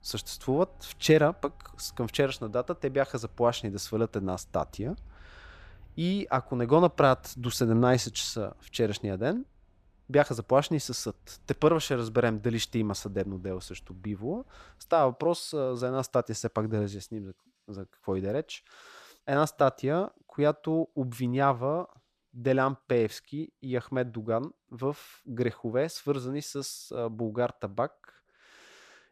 съществуват. Вчера, пък към вчерашна дата, те бяха заплашни да свалят една статия. И ако не го направят до 17 часа вчерашния ден, бяха заплашни със съд. Те първо ще разберем дали ще има съдебно дело също биво. Става въпрос за една статия, все пак да разясним за какво и да реч. Една статия, която обвинява Делян Пеевски и Ахмед Дуган в грехове, свързани с българ табак